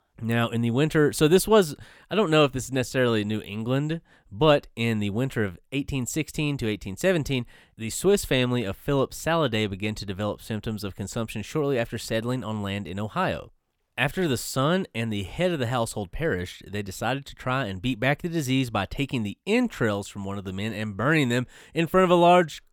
Now, in the winter, so this was, I don't know if this is necessarily New England, but in the winter of 1816 to 1817, the Swiss family of Philip Saladay began to develop symptoms of consumption shortly after settling on land in Ohio. After the son and the head of the household perished, they decided to try and beat back the disease by taking the entrails from one of the men and burning them in front of a large